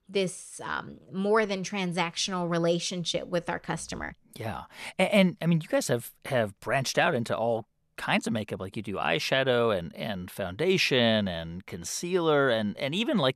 this um, more than transactional relationship with our customer. Yeah, and, and I mean, you guys have have branched out into all kinds of makeup like you do eyeshadow and and foundation and concealer and and even